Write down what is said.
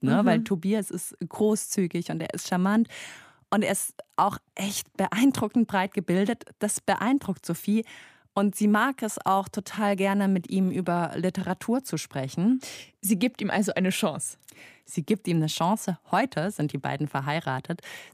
ne? mhm. weil Tobias ist großzügig und er ist charmant. Und er ist auch echt beeindruckend breit gebildet. Das beeindruckt Sophie. Und sie mag es auch total gerne, mit ihm über Literatur zu sprechen. Sie gibt ihm also eine Chance. Sie gibt ihm eine Chance. Heute sind die beiden verheiratet.